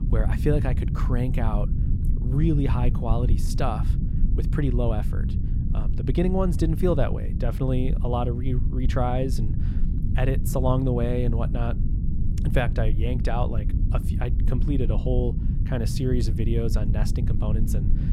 where I feel like I could crank out really high quality stuff with pretty low effort. Um, the beginning ones didn't feel that way. Definitely a lot of re- retries and edits along the way and whatnot. In fact, I yanked out like f- I completed a whole. Kind of series of videos on nesting components, and